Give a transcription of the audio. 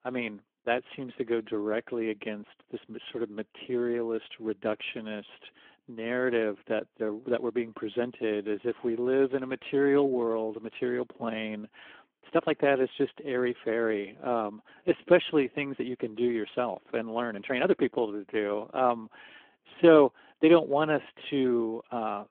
mean—that seems to go directly against this m- sort of materialist reductionist narrative that there, that we're being presented, as if we live in a material world, a material plane stuff like that is just airy fairy um, especially things that you can do yourself and learn and train other people to do um, so they don't want us to uh,